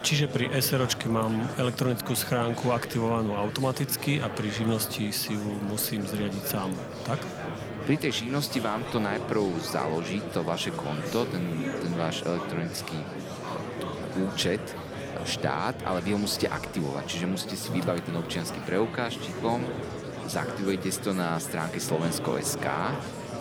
Čiže pri SROčke mám elektronickú schránku aktivovanú automaticky a pri živnosti si ju musím zriadiť sám, tak? Pri tej živnosti vám to najprv založí, to vaše konto, ten, ten váš elektronický účet, štát, ale vy ho musíte aktivovať. Čiže musíte si no vybaviť ten občianský preukáž čipom, zaaktivujete si to na stránke slovensko.sk